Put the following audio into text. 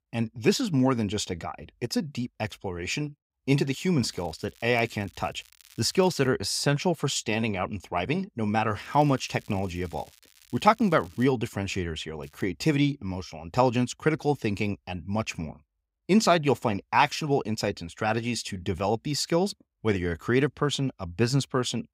And this is more than just a guide, it's a deep exploration into the human skills that AI can't touch, the skills that are essential for standing out and thriving, no matter how much technology evolved. We're talking about real differentiators here like creativity, emotional intelligence, critical thinking, and much more. Inside, you'll find actionable insights and strategies to develop these skills, whether you're a creative person, a business person,